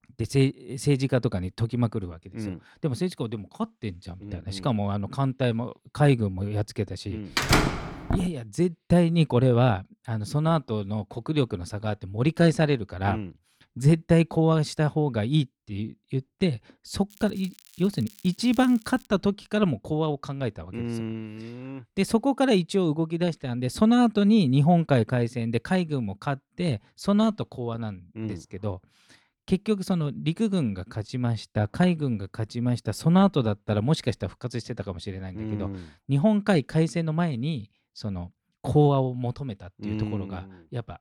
で政治家とかに解きまくるわはでも勝ってんじゃんみたいなしかもあの艦隊も海軍もやっつけたし、うん、いやいや絶対にこれはあのその後の国力の差があって盛り返されるから、うん、絶対講和した方がいいって言ってそ,っからそこから一応動き出したんでその後に日本海海戦で海軍も勝ってその後講和なんですけど。うん結局、その陸軍が勝ちました、海軍が勝ちました、そのあとだったらもしかしたら復活してたかもしれないんだけど、うん、日本海海戦の前にその講和を求めたっていうところが、やっぱ